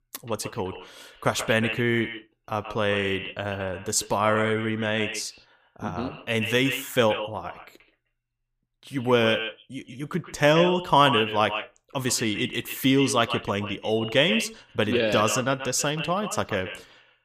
what's it called, Crash Bandicoot. I played uh, the Spyro remakes uh, mm-hmm. and they felt like you were, you, you could tell kind of like, obviously, it, it feels like you're playing the old games, but it yeah. doesn't at the same time. It's like a